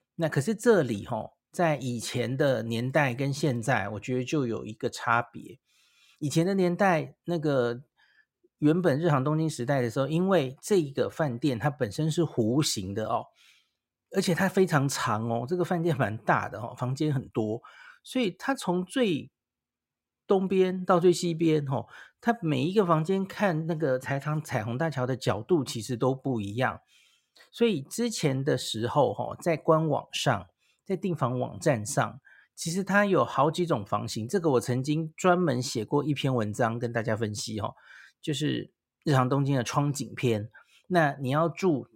那可是这里哈，在以前的年代跟现在，我觉得就有一个差别，以前的年代那个。原本日航东京时代的时候，因为这个饭店它本身是弧形的哦，而且它非常长哦，这个饭店蛮大的哦，房间很多，所以它从最东边到最西边哦，它每一个房间看那个彩堂彩虹大桥的角度其实都不一样，所以之前的时候哦，在官网上，在订房网站上，其实它有好几种房型，这个我曾经专门写过一篇文章跟大家分析哦。就是日常东京的窗景片，那你要住